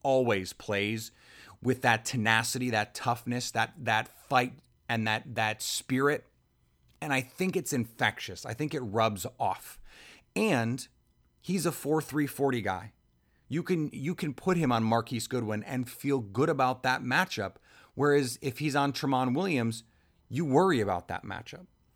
always plays with that tenacity that toughness that that fight and that that spirit and i think it's infectious i think it rubs off and he's a 4 3 guy you can you can put him on Marquise Goodwin and feel good about that matchup, whereas if he's on Tremont Williams, you worry about that matchup.